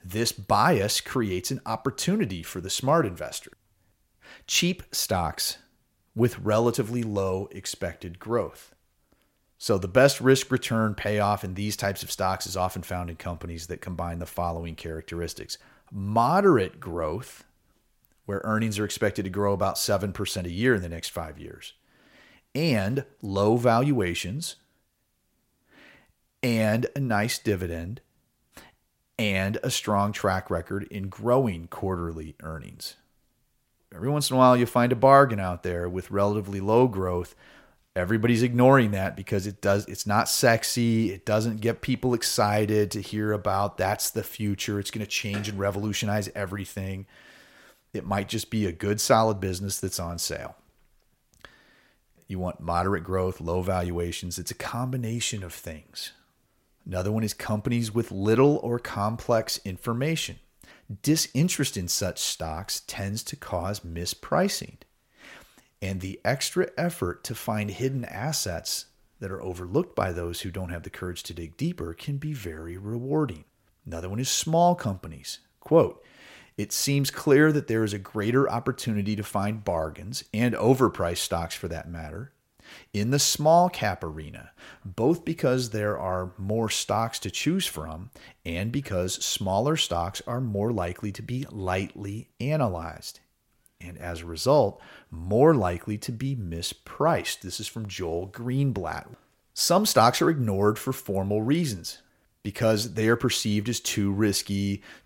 This bias creates an opportunity for the smart investor. Cheap stocks with relatively low expected growth. So, the best risk return payoff in these types of stocks is often found in companies that combine the following characteristics moderate growth, where earnings are expected to grow about 7% a year in the next five years, and low valuations, and a nice dividend, and a strong track record in growing quarterly earnings. Every once in a while, you'll find a bargain out there with relatively low growth. Everybody's ignoring that because it does it's not sexy it doesn't get people excited to hear about that's the future it's going to change and revolutionize everything it might just be a good solid business that's on sale you want moderate growth low valuations it's a combination of things another one is companies with little or complex information disinterest in such stocks tends to cause mispricing and the extra effort to find hidden assets that are overlooked by those who don't have the courage to dig deeper can be very rewarding. Another one is small companies. Quote It seems clear that there is a greater opportunity to find bargains and overpriced stocks for that matter in the small cap arena, both because there are more stocks to choose from and because smaller stocks are more likely to be lightly analyzed. And as a result, more likely to be mispriced. This is from Joel Greenblatt. Some stocks are ignored for formal reasons because they are perceived as too risky,